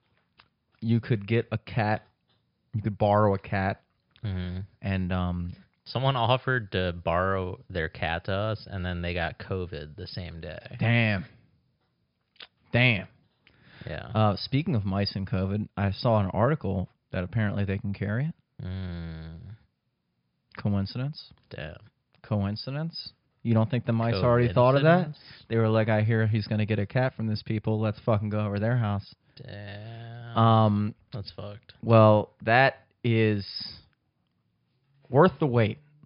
you could get a cat. You could borrow a cat, mm-hmm. and um, someone offered to borrow their cat to us, and then they got COVID the same day. Damn. Damn. Yeah. Uh Speaking of mice and COVID, I saw an article that apparently they can carry it. Mm. Coincidence. Damn. Coincidence. You don't think the mice already thought of that? They were like, I hear he's going to get a cat from this people. Let's fucking go over to their house. Damn. Um, That's fucked. Well, that is worth the wait.